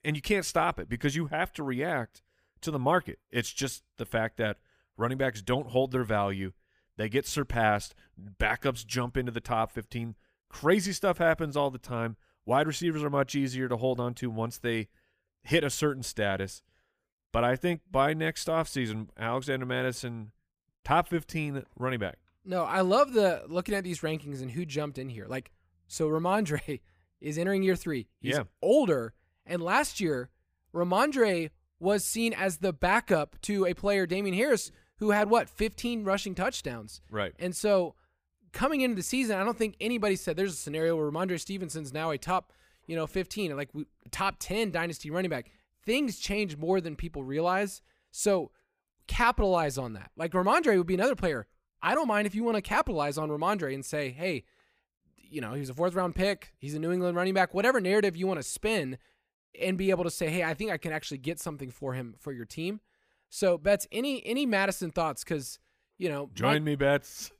And you can't stop it because you have to react to the market. It's just the fact that running backs don't hold their value, they get surpassed. Backups jump into the top 15. Crazy stuff happens all the time. Wide receivers are much easier to hold on to once they hit a certain status. But I think by next offseason, Alexander Madison, top fifteen running back. No, I love the looking at these rankings and who jumped in here. Like, so Ramondre is entering year three. He's yeah. older, and last year, Ramondre was seen as the backup to a player, Damian Harris, who had what, fifteen rushing touchdowns. Right. And so Coming into the season, I don't think anybody said there's a scenario where Ramondre Stevenson's now a top, you know, fifteen, like top ten dynasty running back. Things change more than people realize. So capitalize on that. Like Ramondre would be another player. I don't mind if you want to capitalize on Ramondre and say, hey, you know, he's a fourth round pick. He's a New England running back. Whatever narrative you want to spin, and be able to say, hey, I think I can actually get something for him for your team. So bets, any any Madison thoughts? Because you know, join me, bets.